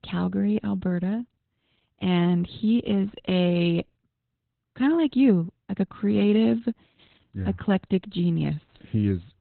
Calgary, Alberta. And he is a kind of like you, like a creative, yeah. eclectic genius. He is